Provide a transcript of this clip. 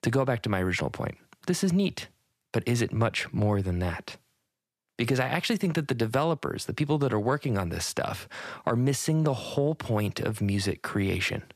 to go back to my original point. This is neat, but is it much more than that? Because I actually think that the developers, the people that are working on this stuff, are missing the whole point of music creation.